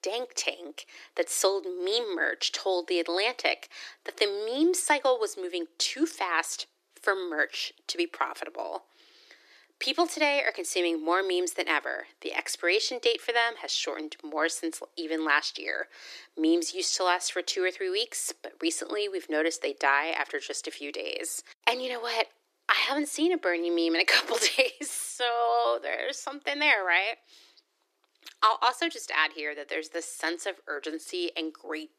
Dank Tank that sold meme merch, told The Atlantic that the meme cycle was moving too fast for merch to be profitable. People today are consuming more memes than ever. The expiration date for them has shortened more since even last year. Memes used to last for two or three weeks, but recently we've noticed they die after just a few days. And you know what? I haven't seen a Bernie meme in a couple of days, so there's something there, right? I'll also just add here that there's this sense of urgency and great